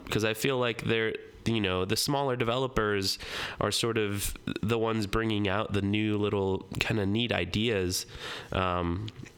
Because um, I feel like they're, you know, the smaller developers are sort of the ones bringing out the new little kind of neat ideas. Um,